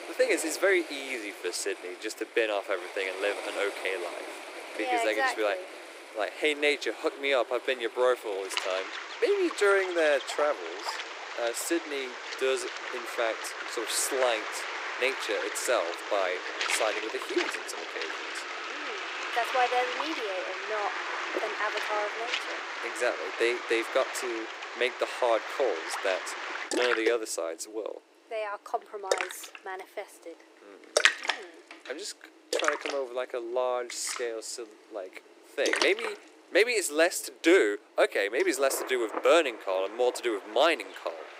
the thing is, it's very easy for Sydney just to bin off everything and live an okay life because yeah, exactly. they can just be like, like, hey, nature, hook me up. I've been your bro for all this time. Maybe during their travels, uh, Sydney does. In fact, sort of slight nature itself by siding with the humans on some occasions. Mm, that's why they're the mediator, not an avatar of nature. Exactly. They they've got to make the hard calls that none of the other sides will. They are compromise manifested. Mm. Mm. I'm just trying to come over like a large scale like thing. Maybe maybe it's less to do. Okay, maybe it's less to do with burning coal and more to do with mining coal